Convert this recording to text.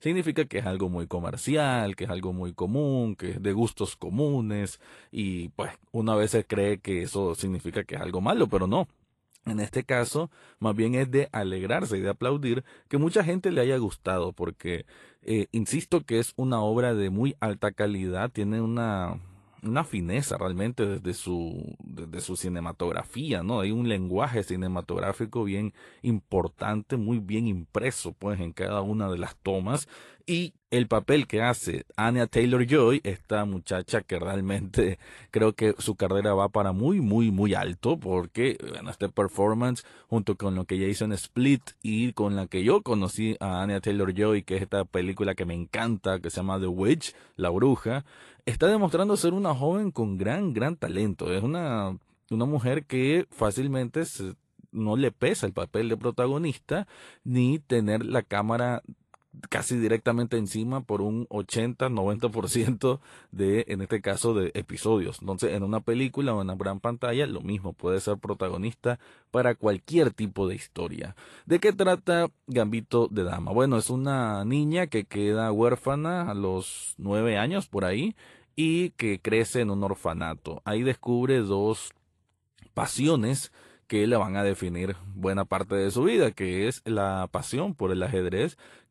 significa que es algo muy comercial, que es algo muy común, que es de gustos comunes, y pues uno a veces cree que eso significa que es algo malo, pero no. En este caso, más bien es de alegrarse y de aplaudir que mucha gente le haya gustado, porque eh, insisto que es una obra de muy alta calidad, tiene una una fineza realmente desde su, desde su cinematografía, ¿no? Hay un lenguaje cinematográfico bien importante, muy bien impreso, pues, en cada una de las tomas y... El papel que hace Anya Taylor Joy, esta muchacha que realmente creo que su carrera va para muy, muy, muy alto, porque en bueno, este performance, junto con lo que ya hizo en Split y con la que yo conocí a Anya Taylor Joy, que es esta película que me encanta, que se llama The Witch, La Bruja, está demostrando ser una joven con gran, gran talento. Es una, una mujer que fácilmente se, no le pesa el papel de protagonista ni tener la cámara. Casi directamente encima por un 80-90% de, en este caso, de episodios. Entonces, en una película o en una gran pantalla, lo mismo. Puede ser protagonista para cualquier tipo de historia. ¿De qué trata Gambito de Dama? Bueno, es una niña que queda huérfana a los nueve años, por ahí, y que crece en un orfanato. Ahí descubre dos pasiones que la van a definir buena parte de su vida, que es la pasión por el ajedrez